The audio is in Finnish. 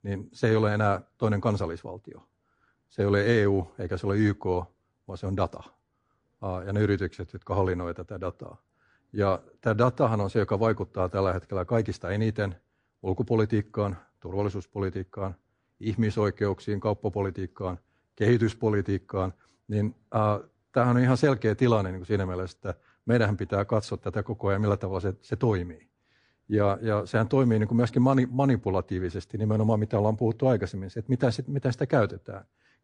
niin se ei ole enää toinen kansallisvaltio. Se ei ole EU eikä se ole YK, vaan se on data. Ja ne yritykset, jotka hallinnoivat tätä dataa. Ja tämä datahan on se, joka vaikuttaa tällä hetkellä kaikista eniten ulkopolitiikkaan, turvallisuuspolitiikkaan, ihmisoikeuksiin, kauppapolitiikkaan, kehityspolitiikkaan, niin tämähän on ihan selkeä tilanne niin kuin siinä mielessä, että meidän pitää katsoa tätä koko ajan, millä tavalla se, se toimii. Ja, ja sehän toimii niin kuin myöskin manipulatiivisesti, nimenomaan mitä ollaan puhuttu aikaisemmin, että mitä, se, mitä sitä käytetään.